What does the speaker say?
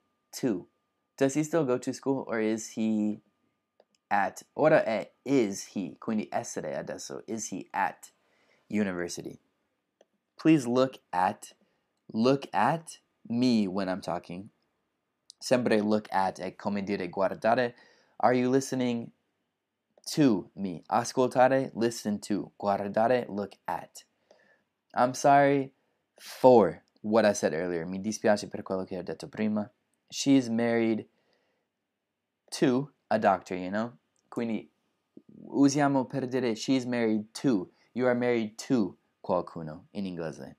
to. Does he still go to school or is he at... or è is he, quindi essere adesso. Is he at university? Please look at... Look at me when I'm talking. Sempre look at, e come dire guardare. Are you listening to me? Ascoltare, listen to. Guardare, look at. I'm sorry for what I said earlier. Mi dispiace per quello che ho detto prima. She's married to a doctor, you know? Quindi usiamo per dire she's married to. You are married to qualcuno in inglese.